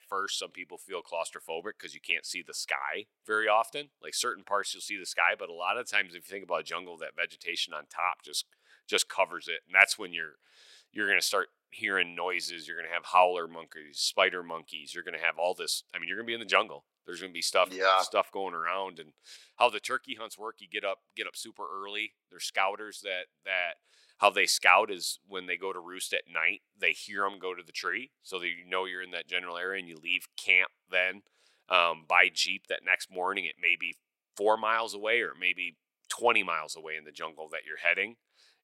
first some people feel claustrophobic because you can't see the sky very often like certain parts you'll see the sky but a lot of times if you think about a jungle that vegetation on top just just covers it and that's when you're you're gonna start hearing noises you're gonna have howler monkeys spider monkeys you're gonna have all this i mean you're gonna be in the jungle there's gonna be stuff yeah stuff going around and how the turkey hunts work you get up get up super early there's scouters that that how they scout is when they go to roost at night, they hear them go to the tree. So they you know you're in that general area and you leave camp then um, by jeep that next morning. It may be four miles away or maybe 20 miles away in the jungle that you're heading.